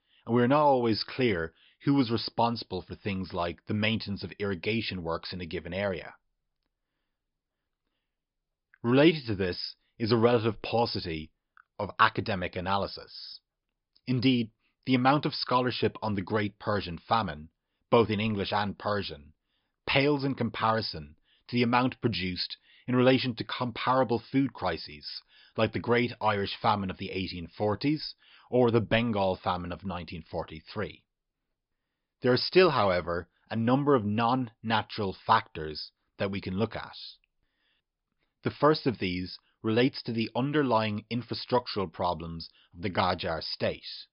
and we are not always clear who was responsible for things like the maintenance of irrigation works in a given area. Related to this is a relative paucity of academic analysis. Indeed, the amount of scholarship on the Great Persian Famine, both in English and Persian, pales in comparison to the amount produced in relation to comparable food crises like the Great Irish Famine of the 1840s or the Bengal Famine of 1943. There are still, however, a number of non natural factors that we can look at. The first of these relates to the underlying infrastructural problems of the Gajar state.